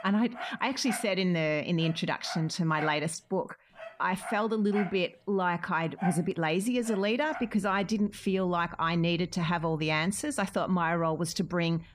And I'd, I actually said in the in the introduction to my latest book, I felt a little bit like I was a bit lazy as a leader because I didn't feel like I needed to have all the answers. I thought my role was to bring